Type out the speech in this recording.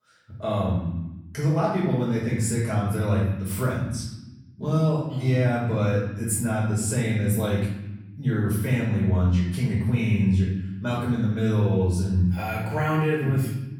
um, a lot of people when they think sitcoms, they're like the Friends. Well, mm. yeah, but it's not the same as like your family ones, your King of Queens, your Malcolm in the Middle's, and uh, Grounded and with